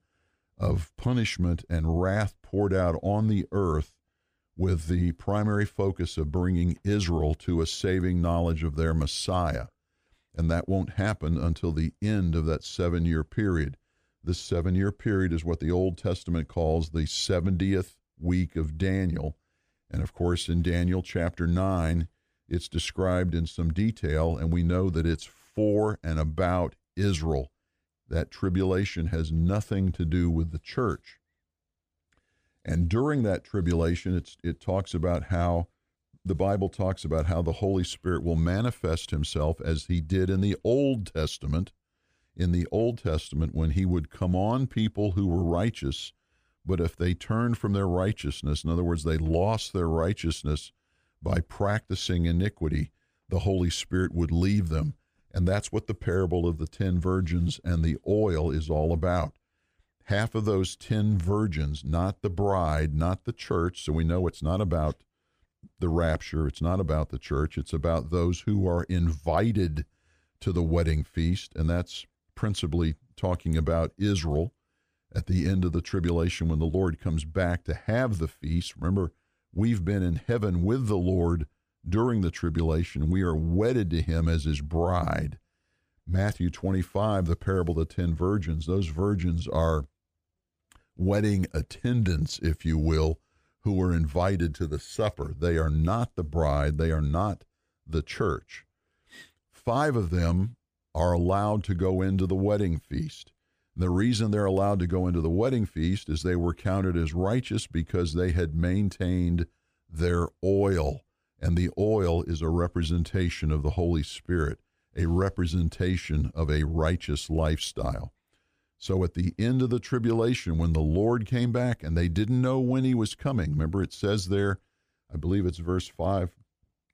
of punishment and wrath poured out on the earth with the primary focus of bringing israel to a saving knowledge of their messiah and that won't happen until the end of that seven year period. The seven year period is what the Old Testament calls the 70th week of Daniel. And of course, in Daniel chapter 9, it's described in some detail. And we know that it's for and about Israel. That tribulation has nothing to do with the church. And during that tribulation, it's, it talks about how. The Bible talks about how the Holy Spirit will manifest Himself as He did in the Old Testament. In the Old Testament, when He would come on people who were righteous, but if they turned from their righteousness, in other words, they lost their righteousness by practicing iniquity, the Holy Spirit would leave them. And that's what the parable of the ten virgins and the oil is all about. Half of those ten virgins, not the bride, not the church, so we know it's not about. The rapture. It's not about the church. It's about those who are invited to the wedding feast. And that's principally talking about Israel at the end of the tribulation when the Lord comes back to have the feast. Remember, we've been in heaven with the Lord during the tribulation. We are wedded to him as his bride. Matthew 25, the parable of the ten virgins, those virgins are wedding attendants, if you will. Who were invited to the supper. They are not the bride. They are not the church. Five of them are allowed to go into the wedding feast. The reason they're allowed to go into the wedding feast is they were counted as righteous because they had maintained their oil. And the oil is a representation of the Holy Spirit, a representation of a righteous lifestyle. So at the end of the tribulation, when the Lord came back and they didn't know when He was coming. remember it says there, I believe it's verse five